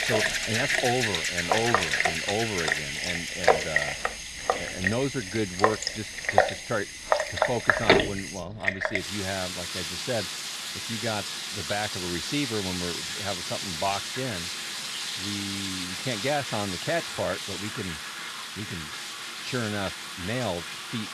So, and that's over and over and over again. And, and, uh, and those are good work just, just to start to focus on when, well, obviously if you have, like I just said, if you got the back of a receiver, when we're we having something boxed in, we, we can't guess on the catch part, but we can, we can sure enough nail the feet